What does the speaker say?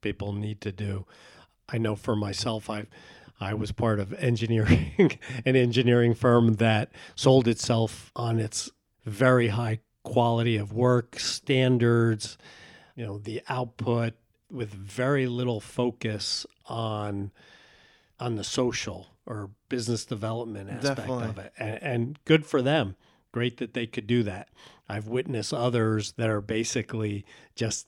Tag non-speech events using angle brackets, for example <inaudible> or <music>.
people need to do. I know for myself, I, I was part of engineering <laughs> an engineering firm that sold itself on its very high quality of work standards, you know, the output with very little focus on, on the social or business development aspect Definitely. of it. And, and good for them. Great that they could do that. I've witnessed others that are basically just